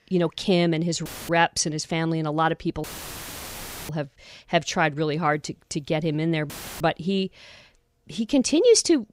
you know Kim and his reps and his family and a lot of people have have tried really hard to to get him in there. but he he continues to